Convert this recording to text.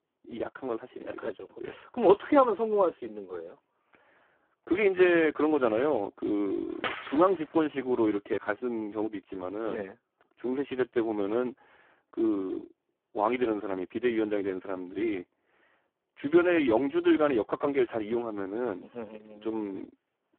약한 건 사실입니다. 죠 예. 그럼 어떻게 하면 성공할 수 있는 거예요? 그게 이제 그런 거잖아요. 그 중앙집권식으로 이렇게 갈수 있는 경우도 있지만은 네. 중세 시대 때 보면은 그 왕이 되는 사람이 비대위원장이 되는 사람들이 주변의 영주들간의 역학 관계를 잘 이용하면은 좀